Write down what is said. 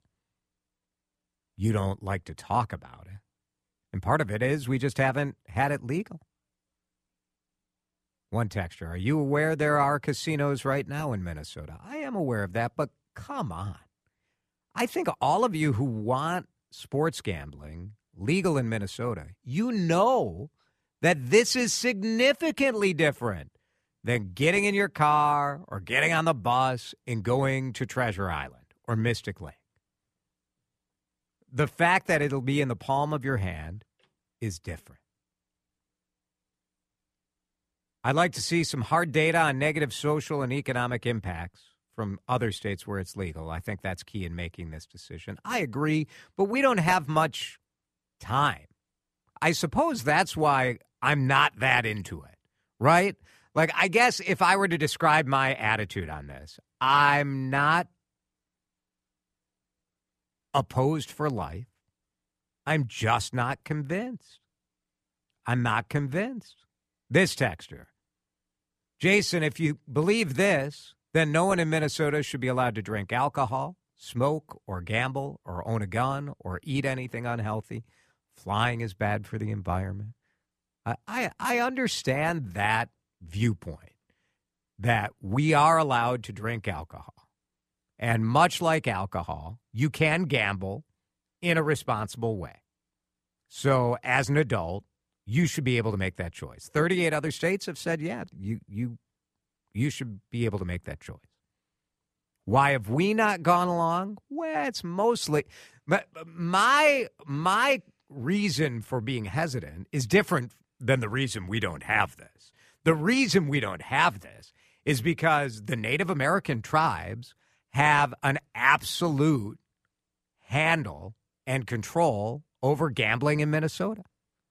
You don't like to talk about it. And part of it is we just haven't had it legal. One texture Are you aware there are casinos right now in Minnesota? I am aware of that, but come on. I think all of you who want sports gambling. Legal in Minnesota, you know that this is significantly different than getting in your car or getting on the bus and going to Treasure Island or Mystic Lake. The fact that it'll be in the palm of your hand is different. I'd like to see some hard data on negative social and economic impacts from other states where it's legal. I think that's key in making this decision. I agree, but we don't have much time. I suppose that's why I'm not that into it, right? Like I guess if I were to describe my attitude on this, I'm not opposed for life. I'm just not convinced. I'm not convinced. This texture. Jason, if you believe this, then no one in Minnesota should be allowed to drink alcohol, smoke or gamble or own a gun or eat anything unhealthy. Flying is bad for the environment. I, I I understand that viewpoint that we are allowed to drink alcohol. And much like alcohol, you can gamble in a responsible way. So as an adult, you should be able to make that choice. Thirty-eight other states have said yeah, you, you, you should be able to make that choice. Why have we not gone along? Well, it's mostly but my, my Reason for being hesitant is different than the reason we don't have this. The reason we don't have this is because the Native American tribes have an absolute handle and control over gambling in Minnesota.